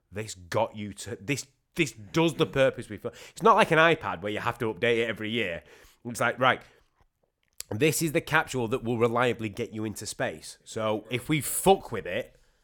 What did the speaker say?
this got you to this this does the purpose before. It's not like an iPad where you have to update it every year. It's like, right. This is the capsule that will reliably get you into space. So if we fuck with it,